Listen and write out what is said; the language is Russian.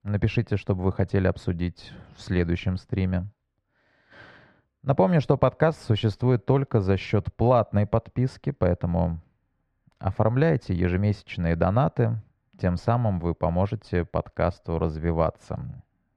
Напишите, что бы вы хотели обсудить в следующем стриме. Напомню, что подкаст существует только за счет платной подписки, поэтому оформляйте ежемесячные донаты, тем самым вы поможете подкасту развиваться.